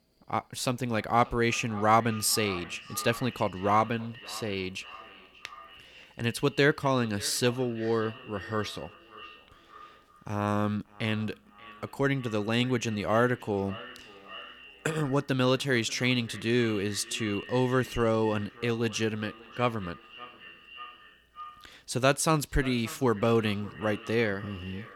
uh, something like Operation Robin Sage. It's definitely called Robin Sage. And it's what they're calling a Civil War rehearsal. Um, and according to the language in the article, what the military is training to do is to overthrow an illegitimate government. So that sounds pretty foreboding right there. Mm-hmm.